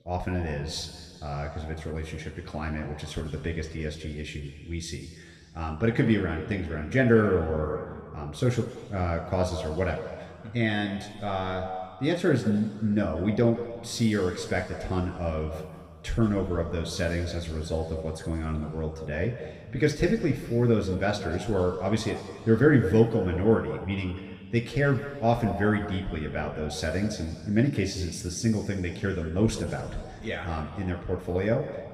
Often it is because uh, of its relationship to climate, which is sort of the biggest ESG issue we see. Um, but it could be around things around gender or um, social uh, causes or whatever. Mm-hmm. And uh, the answer is n- no, we don't. See or expect a ton of turnover of those settings as a result of what's going on in the world today, because typically for those investors who are obviously a, they're a very vocal minority, meaning they care often very deeply about those settings, and in many cases it's the single thing they care the most about. Yeah, um, in their portfolio,